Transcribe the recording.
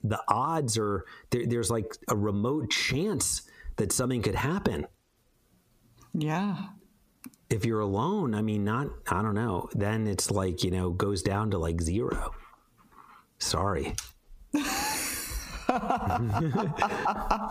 the odds or there, there's like a remote chance that something could happen. Yeah. If you're alone, I mean not I don't know, then it's like, you know, goes down to like 0. Sorry.